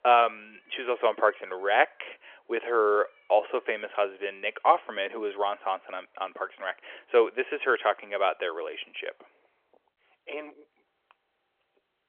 Um, she was also on Parks and Rec with her also famous husband Nick Offerman, who was Ron Swanson on Parks and Rec. So this is her talking about their relationship. And.